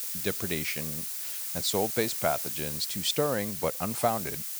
depredation and soil-based pathogens to stirring but unfounded